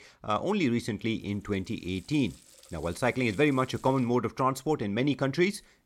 uh, only recently in 2018. Now, while cycling is very much a common mode of transport in many countries,